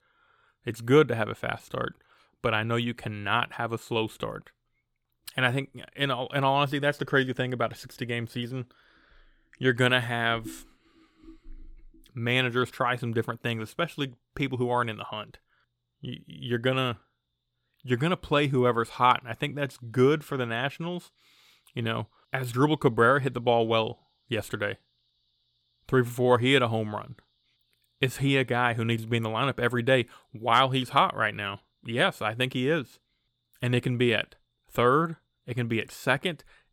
It's good to have a fast start. But I know you cannot have a slow start, and I think in all in all honesty, that's the crazy thing about a sixty-game season. You're gonna have managers try some different things, especially people who aren't in the hunt. You're gonna you're gonna play whoever's hot, and I think that's good for the Nationals. You know, as Dribble Cabrera hit the ball well yesterday, three for four, he hit a home run. Is he a guy who needs to be in the lineup every day while he's hot right now? Yes, I think he is, and it can be at third. It can be at second.